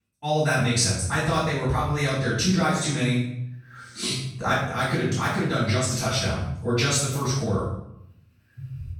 All of that makes sense. I thought they were probably out there two drives too many. I could have I could have done just a touchdown or just the first quarter,